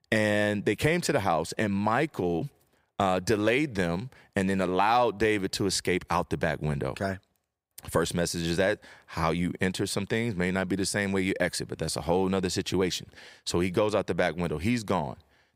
And they came to the house, and Michael uh, delayed them, and then allowed David to escape out the back window. Okay. First message is that how you enter some things may not be the same way you exit, but that's a whole other situation. So he goes out the back window. He's gone.